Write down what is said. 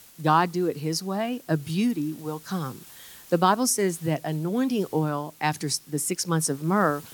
God do it his way, a beauty will come. The Bible says that anointing oil after the six months of myrrh